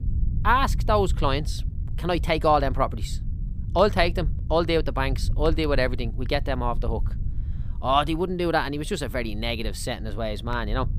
ask those clients, can I take all them properties, I'll take them, I'll deal with the banks, I'll deal with everything, we get them off the hook, oh, they wouldn't do that, and he was just a very negative set in his as man, you know,